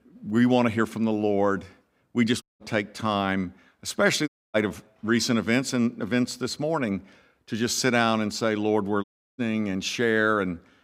we want to hear from the Lord, we just to take time, especially light of recent events and events this morning, to just sit down and say, Lord, we're listening and share and